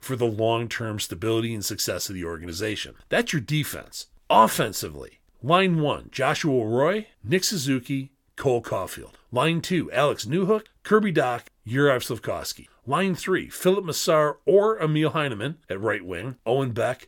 for the long term stability and success of the organization. That's your defense. Offensively, line one, Joshua Roy, Nick Suzuki, Cole Caulfield. Line two, Alex Newhook, Kirby Doc, Yuriv Slavkovsky Line three, Philip massar or Emil heinemann at right wing, Owen Beck,